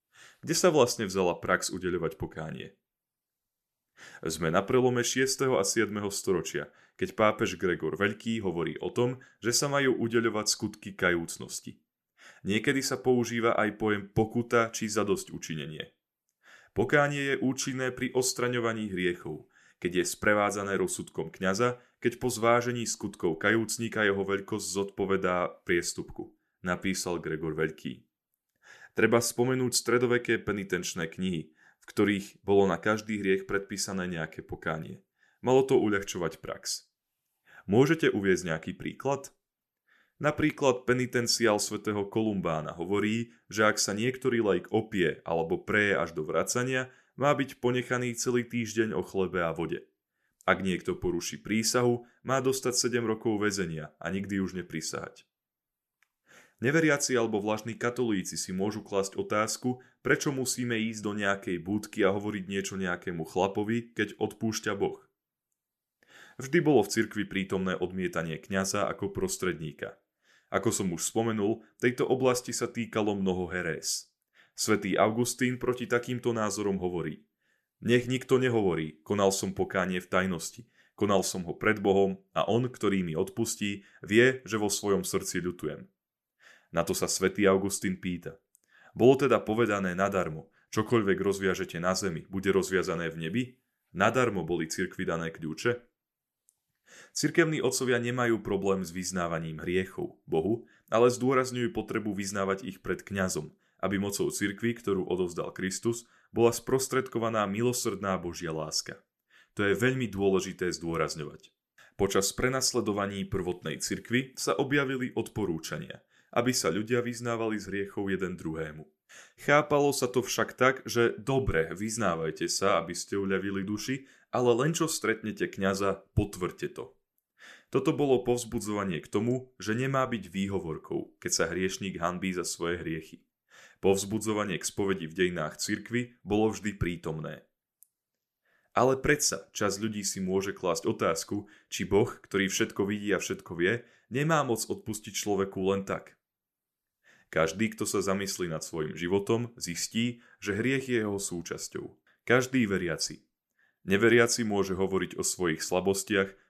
kde sa vlastne vzala prax udeľovať pokánie. Sme na prelome 6. a 7. storočia, keď pápež Gregor Veľký hovorí o tom, že sa majú udeľovať skutky kajúcnosti. Niekedy sa používa aj pojem pokuta či zadosť učinenie. Pokánie je účinné pri ostraňovaní hriechov, keď je sprevádzané rozsudkom kniaza, keď po zvážení skutkov kajúcnika jeho veľkosť zodpovedá priestupku, napísal Gregor Veľký. Treba spomenúť stredoveké penitenčné knihy, v ktorých bolo na každý hriech predpísané nejaké pokánie. Malo to uľahčovať prax. Môžete uvieť nejaký príklad? Napríklad penitenciál svätého Kolumbána hovorí, že ak sa niektorý lajk opie alebo preje až do vracania, má byť ponechaný celý týždeň o chlebe a vode. Ak niekto poruší prísahu, má dostať 7 rokov väzenia a nikdy už neprísahať. Neveriaci alebo vlažní katolíci si môžu klásť otázku, prečo musíme ísť do nejakej búdky a hovoriť niečo nejakému chlapovi, keď odpúšťa Boh. Vždy bolo v cirkvi prítomné odmietanie kniaza ako prostredníka. Ako som už spomenul, tejto oblasti sa týkalo mnoho herés. Svetý Augustín proti takýmto názorom hovorí. Nech nikto nehovorí, konal som pokánie v tajnosti, konal som ho pred Bohom a on, ktorý mi odpustí, vie, že vo svojom srdci ľutujem. Na to sa svätý Augustín pýta. Bolo teda povedané nadarmo, čokoľvek rozviažete na zemi, bude rozviazané v nebi? Nadarmo boli cirkvi dané kľúče? Cirkevní otcovia nemajú problém s vyznávaním hriechov Bohu, ale zdôrazňujú potrebu vyznávať ich pred kňazom, aby mocou cirkvi, ktorú odovzdal Kristus, bola sprostredkovaná milosrdná Božia láska. To je veľmi dôležité zdôrazňovať. Počas prenasledovaní prvotnej cirkvi sa objavili odporúčania, aby sa ľudia vyznávali z hriechov jeden druhému. Chápalo sa to však tak, že dobre, vyznávajte sa, aby ste uľavili duši, ale len čo stretnete kniaza, potvrďte to. Toto bolo povzbudzovanie k tomu, že nemá byť výhovorkou, keď sa hriešník hanbí za svoje hriechy. Povzbudzovanie k spovedi v dejinách cirkvy bolo vždy prítomné. Ale predsa čas ľudí si môže klásť otázku, či Boh, ktorý všetko vidí a všetko vie, nemá moc odpustiť človeku len tak, každý, kto sa zamyslí nad svojim životom, zistí, že hriech je jeho súčasťou. Každý veriaci. Neveriaci môže hovoriť o svojich slabostiach,